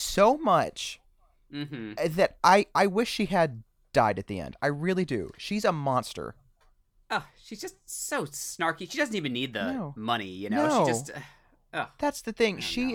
so much mm-hmm. that I, I wish she had died at the end. I really do. She's a monster. Oh, she's just so snarky. She doesn't even need the no. money, you know? No. She just... oh. That's the thing. Oh, she